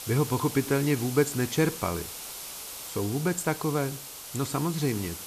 by ho pochopitelně vůbec nečerpaly. Jsou vůbec takové? No, samozřejmě,